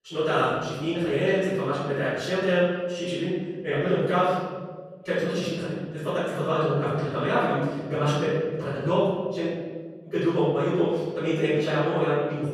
ה-70 לחייהם זה כבר משהו באמת היה קשה יותר, 60-70, uh, הרבה יותר מורכב, כן, בשנות ה-60 לחייהם, זה, זה כבר דבר יותר מורכב מבחינתם היה וגם משהו ב, מבחינת הדור שהם... גדלו בו, או היו בו, תמיד מי שהיה הומו היה מין